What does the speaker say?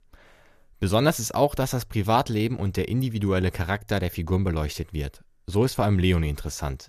Besonders ist auch, dass das Privatleben und der individuelle Charakter der Figuren beleuchtet wird. So ist vor allem Leonie interessant.